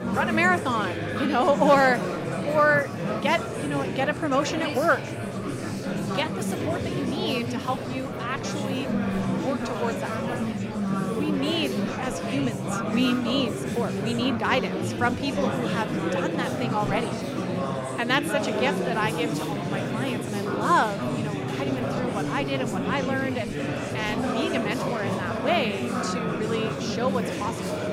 run a marathon you know or or get you know get a promotion at work get the support that you need to help you actually work towards that goal we need we, as humans we need support we need guidance from people who have done that thing already and that's such a gift that i give to all of my clients and i love you know guiding them through what i did and what i learned and and being a mentor in that way to really show what's possible